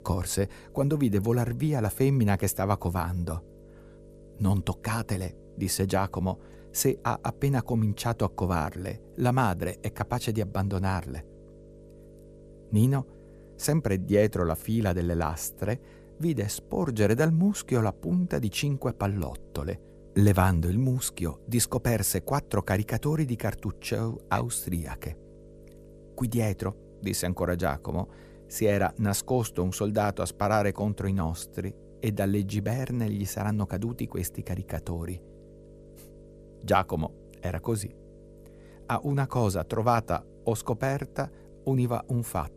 quando vide volar via la femmina che stava covando. Non toccatele, disse Giacomo, se ha appena cominciato a covarle, la madre è capace di abbandonarle. Nino, sempre dietro la fila delle lastre, Vide sporgere dal muschio la punta di cinque pallottole. Levando il muschio, discoperse quattro caricatori di cartucce austriache. Qui dietro, disse ancora Giacomo, si era nascosto un soldato a sparare contro i nostri e dalle giberne gli saranno caduti questi caricatori. Giacomo era così. A una cosa trovata o scoperta univa un